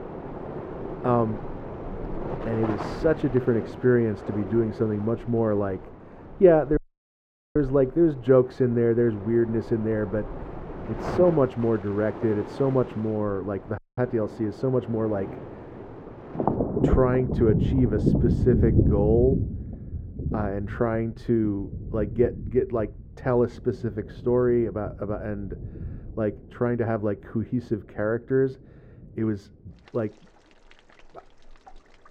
Um and it was such a different experience to be doing something much more like, yeah, there's like there's jokes in there, there's weirdness in there, but it's so much more directed. It's so much more like the Hat DLC is so much more like trying to achieve a specific goal uh, and trying to like get, get like tell a specific story about, about, and like trying to have like cohesive characters. It was like